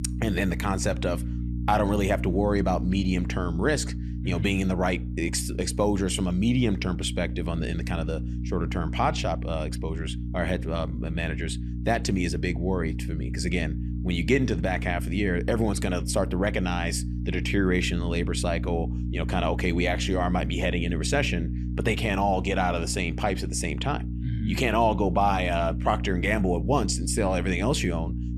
and then the concept of i don't really have to worry about medium term risk you know mm-hmm. being in the right ex- exposures from a medium term perspective on the in the kind of the shorter term pot shop uh, exposures our head um, managers that to me is a big worry for me because again when you get into the back half of the year everyone's going to start to recognize the deterioration in the labor cycle you know kind of okay we actually are might be heading into recession but they can't all get out of the same pipes at the same time mm-hmm. you can't all go buy uh, procter and gamble at once and sell everything else you own